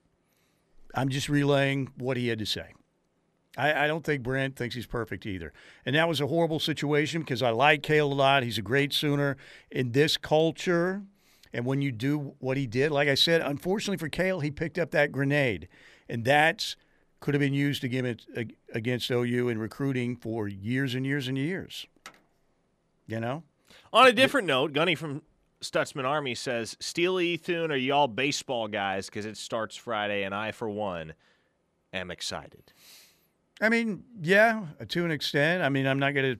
I'm just relaying what he had to say. I, I don't think Brent thinks he's perfect either, and that was a horrible situation because I like Kale a lot. He's a great sooner in this culture, and when you do what he did, like I said, unfortunately for Kale, he picked up that grenade, and that's could have been used to give it, against OU in recruiting for years and years and years. You know. On a different note, Gunny from Stutzman Army says, Steele Ethune, are y'all baseball guys? Because it starts Friday, and I, for one, am excited. I mean, yeah, to an extent. I mean, I'm not going to